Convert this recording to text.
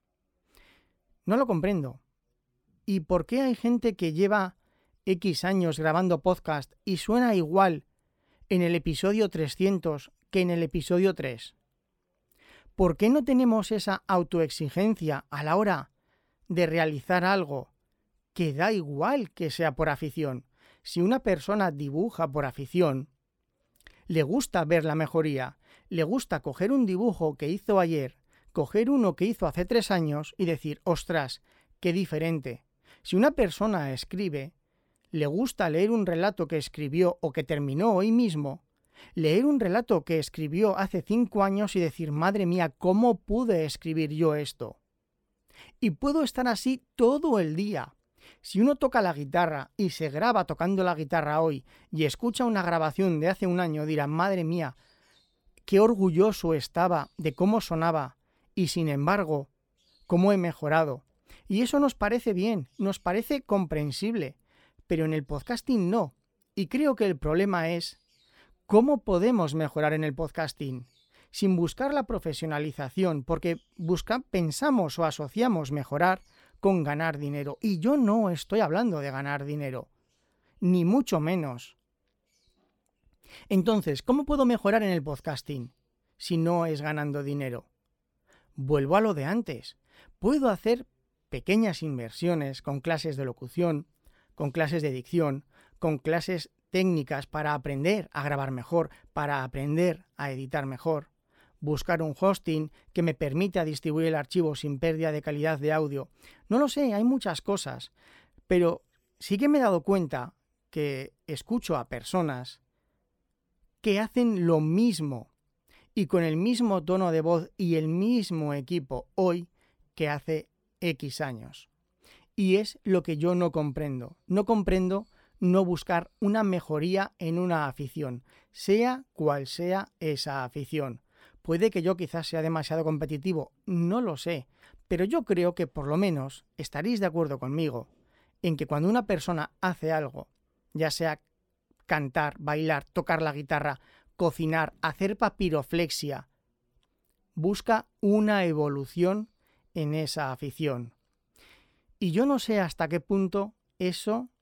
No lo comprendo. ¿Y por qué hay gente que lleva X años grabando podcast y suena igual en el episodio 300 que en el episodio 3? ¿Por qué no tenemos esa autoexigencia a la hora de realizar algo que da igual que sea por afición? Si una persona dibuja por afición, le gusta ver la mejoría, le gusta coger un dibujo que hizo ayer, coger uno que hizo hace tres años y decir, ostras, qué diferente. Si una persona escribe, le gusta leer un relato que escribió o que terminó hoy mismo, leer un relato que escribió hace cinco años y decir, madre mía, ¿cómo pude escribir yo esto? Y puedo estar así todo el día. Si uno toca la guitarra y se graba tocando la guitarra hoy y escucha una grabación de hace un año, dirá, madre mía, qué orgulloso estaba de cómo sonaba y sin embargo, cómo he mejorado. Y eso nos parece bien, nos parece comprensible, pero en el podcasting no. Y creo que el problema es, ¿cómo podemos mejorar en el podcasting? Sin buscar la profesionalización, porque busca, pensamos o asociamos mejorar con ganar dinero. Y yo no estoy hablando de ganar dinero. Ni mucho menos. Entonces, ¿cómo puedo mejorar en el podcasting si no es ganando dinero? Vuelvo a lo de antes. Puedo hacer pequeñas inversiones con clases de locución, con clases de dicción, con clases técnicas para aprender a grabar mejor, para aprender a editar mejor. Buscar un hosting que me permita distribuir el archivo sin pérdida de calidad de audio. No lo sé, hay muchas cosas. Pero sí que me he dado cuenta que escucho a personas que hacen lo mismo y con el mismo tono de voz y el mismo equipo hoy que hace X años. Y es lo que yo no comprendo. No comprendo no buscar una mejoría en una afición, sea cual sea esa afición. Puede que yo quizás sea demasiado competitivo, no lo sé, pero yo creo que por lo menos estaréis de acuerdo conmigo en que cuando una persona hace algo, ya sea cantar, bailar, tocar la guitarra, cocinar, hacer papiroflexia, busca una evolución en esa afición. Y yo no sé hasta qué punto eso